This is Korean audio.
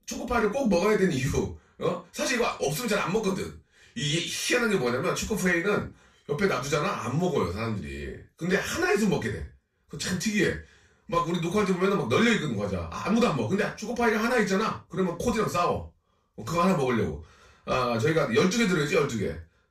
초코파이를 꼭 먹어야 되는 이유. 어? 사실 이거 없으면 잘안 먹거든. 이 희한한 게 뭐냐면 초코페이는 옆에 놔두잖아. 안 먹어요, 사람들이. 근데 하나 있으면 먹게 돼. 그거 참 특이해. 막 우리 녹화할 때 보면은 막 널려 익은 과자 아무도 안 먹어 근데 초코파이가 하나 있잖아 그러면 코디랑 싸워 그거 하나 먹으려고 아 어, 저희가 12개 들어야지 12개